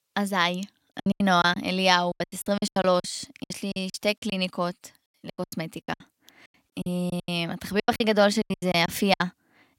אז היי, אני נועה, אליהו, בת 23, יש לי שתי קליניקות לקוסמטיקה. Uh, התחביב הכי גדול שלי זה אפייה.